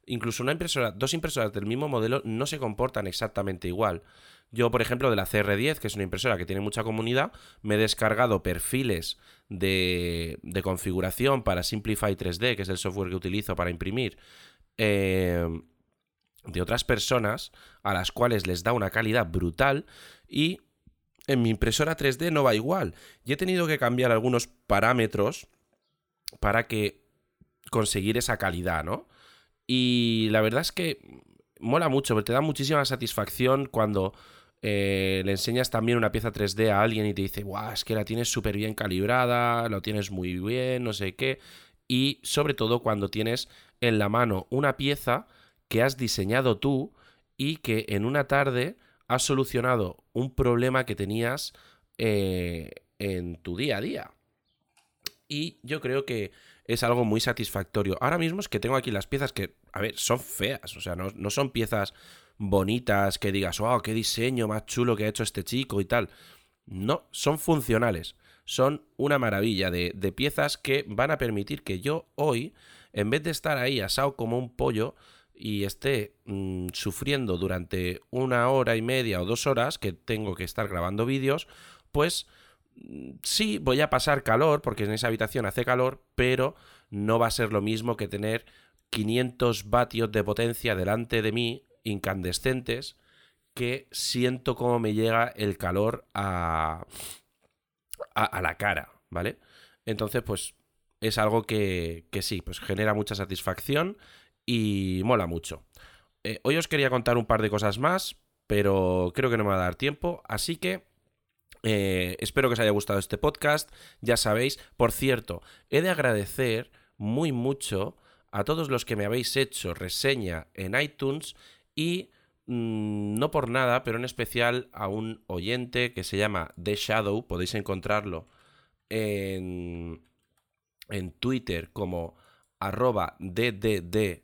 incluso una impresora, dos impresoras del mismo modelo no se comportan exactamente igual. Yo, por ejemplo, de la CR10, que es una impresora que tiene mucha comunidad, me he descargado perfiles de, de configuración para Simplify 3D, que es el software que utilizo para imprimir, eh, de otras personas, a las cuales les da una calidad brutal y... En mi impresora 3D no va igual. Y he tenido que cambiar algunos parámetros para que conseguir esa calidad, ¿no? Y la verdad es que mola mucho, porque te da muchísima satisfacción cuando eh, le enseñas también una pieza 3D a alguien y te dice, guau, es que la tienes súper bien calibrada, lo tienes muy bien, no sé qué. Y sobre todo cuando tienes en la mano una pieza que has diseñado tú y que en una tarde... Ha solucionado un problema que tenías eh, en tu día a día. Y yo creo que es algo muy satisfactorio. Ahora mismo es que tengo aquí las piezas que, a ver, son feas. O sea, no, no son piezas bonitas que digas, wow, oh, qué diseño más chulo que ha hecho este chico y tal. No, son funcionales. Son una maravilla de, de piezas que van a permitir que yo hoy, en vez de estar ahí asado como un pollo, y esté mmm, sufriendo durante una hora y media o dos horas que tengo que estar grabando vídeos, pues mmm, sí, voy a pasar calor, porque en esa habitación hace calor, pero no va a ser lo mismo que tener 500 vatios de potencia delante de mí incandescentes que siento cómo me llega el calor a, a, a la cara, ¿vale? Entonces, pues es algo que, que sí, pues genera mucha satisfacción. Y mola mucho. Eh, hoy os quería contar un par de cosas más, pero creo que no me va a dar tiempo. Así que eh, espero que os haya gustado este podcast. Ya sabéis. Por cierto, he de agradecer muy mucho a todos los que me habéis hecho reseña en iTunes. Y mmm, no por nada, pero en especial a un oyente que se llama The Shadow. Podéis encontrarlo en, en Twitter como arroba DDD.